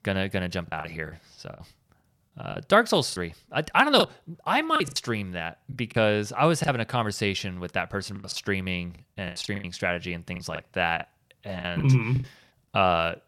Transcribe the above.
gonna gonna jump out of here so uh dark Souls three I, I don't know I might stream that because I was having a conversation with that person about streaming and streaming strategy and things like that and